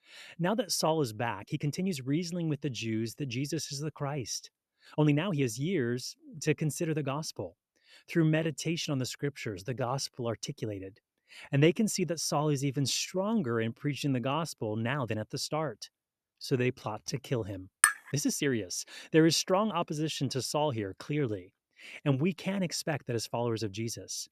now that saul is back he continues reasoning with the jews that jesus is the christ only now he has years to consider the gospel through meditation on the scriptures the gospel articulated and they can see that saul is even stronger in preaching the gospel now than at the start so they plot to kill him. This is serious. There is strong opposition to Saul here, clearly. And we can expect that as followers of Jesus,